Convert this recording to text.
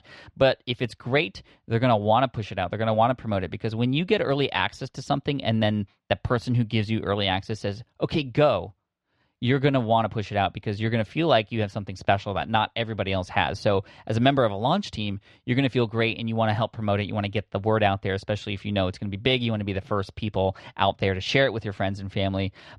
But if it's great, they're going to want to push it out. They're going to want to promote it because when you get early access to something, and then that person who. Gives you early access, says, okay, go. You're going to want to push it out because you're going to feel like you have something special that not everybody else has. So, as a member of a launch team, you're going to feel great and you want to help promote it. You want to get the word out there, especially if you know it's going to be big. You want to be the first people out there to share it with your friends and family.